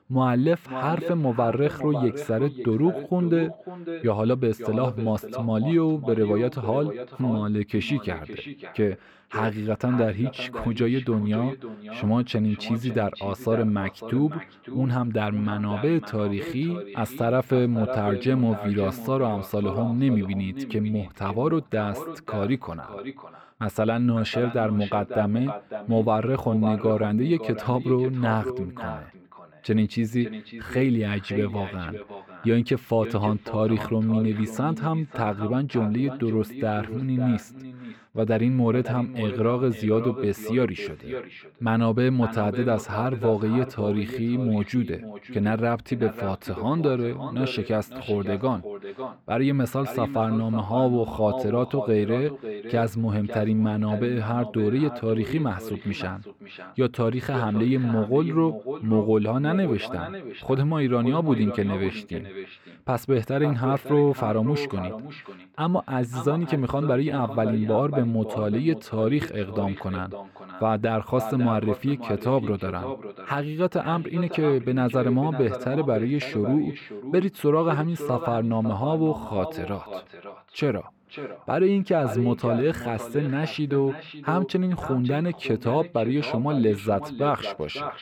معلف حرف مورخ رو یک سره دروغ خونده یا حالا به اصطلاح ماستمالی و به روایت حال مالکشی کرده که حقیقتا در هیچ کجای دنیا شما چنین چیزی در آثار مکتوب اون هم در منابع تاریخی از طرف مترجم و ویراستار و امثال هم نمی بینید که محتوا رو دستکاری کنن مثلا ناشر در مقدمه مورخ و نگارنده ی کتاب رو نقد میکنه چنین چیزی خیلی عجیبه واقعا یا اینکه فاتحان تاریخ رو مینویسند هم تقریبا جمله درست درمونی نیست و در این مورد هم اقراق زیاد و بسیاری شده منابع متعدد از هر واقعی تاریخی موجوده که نه ربطی به فاتحان داره نه شکست خوردگان برای مثال سفرنامه ها و خاطرات و غیره که از مهمترین منابع هر دوره تاریخی محسوب میشن یا تاریخ حمله مغل رو مغول ها ننوشتن خود ما ایرانی ها بودیم که نوشتیم پس بهتر این حرف رو فراموش کنید اما عزیزانی که میخوان برای اولین بار به مطالعه تاریخ اقدام کنن و درخواست معرفی کتاب رو دارن حقیقت امر اینه که به نظر ما بهتر برای شروع برید سراغ همین سفرنامه ها و خاطرات چرا؟ برای اینکه از مطالعه خسته نشید و همچنین خوندن کتاب برای شما لذت بخش باشه